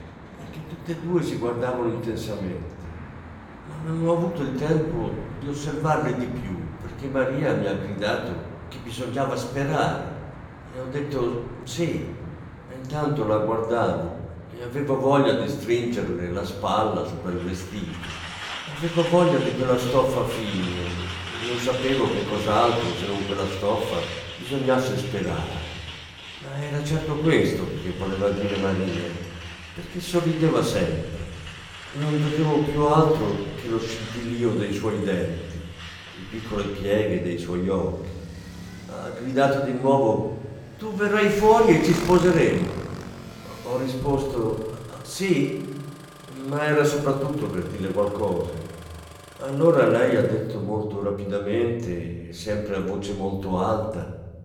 e che tutte e due si guardavano intensamente. Ma non ho avuto il tempo di osservarle di più perché Maria mi ha gridato che bisognava sperare. Le ho detto sì. Intanto la guardavo e avevo voglia di stringerle la spalla sopra il vestito. Avevo voglia di quella stoffa fine e non sapevo che cos'altro, se non quella stoffa, bisognasse sperare. Ma era certo questo che voleva dire Maria, perché sorrideva sempre. Non vedevo più altro che lo scintillio dei suoi denti, le piccole pieghe dei suoi occhi. Ha gridato di nuovo tu verrai fuori e ci sposeremo. Ho risposto sì, ma era soprattutto per dire qualcosa. Allora lei ha detto molto rapidamente e sempre a voce molto alta